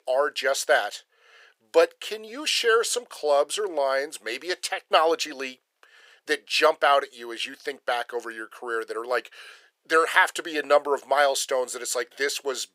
are just that but can you share some clubs or lines maybe a technology leap that jump out at you as you think back over your career that are like there have to be a number of milestones that it's like this was